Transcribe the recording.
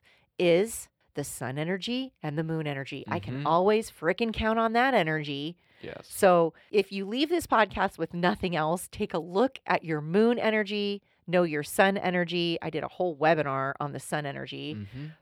is the sun energy and the moon energy. Mm-hmm. I can always freaking count on that energy. Yes. So, if you leave this podcast with nothing else, take a look at your moon energy. Know your sun energy. I did a whole webinar on the sun energy. Mm-hmm.